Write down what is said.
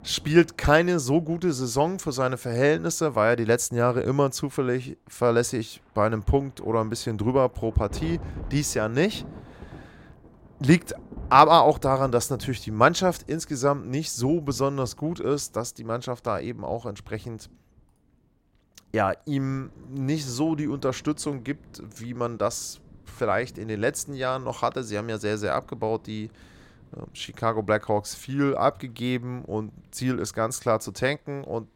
spielt keine so gute Saison für seine Verhältnisse, war ja die letzten Jahre immer zufällig verlässlich bei einem Punkt oder ein bisschen drüber pro Partie, dies Jahr nicht. Liegt aber auch daran, dass natürlich die Mannschaft insgesamt nicht so besonders gut ist, dass die Mannschaft da eben auch entsprechend ja ihm nicht so die Unterstützung gibt, wie man das vielleicht in den letzten Jahren noch hatte. Sie haben ja sehr sehr abgebaut die Chicago Blackhawks viel abgegeben und Ziel ist ganz klar zu tanken und